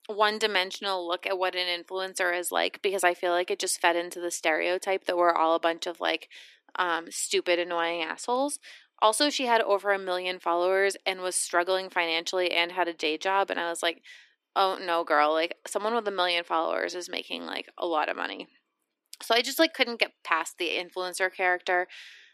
one dimensional look at what an influencer is like because I feel like it just fed into the stereotype that we're all a bunch of like um, stupid, annoying assholes. Also, she had over a million followers and was struggling financially and had a day job. And I was like, oh no, girl, like someone with a million followers is making like a lot of money. So I just like couldn't get past the influencer character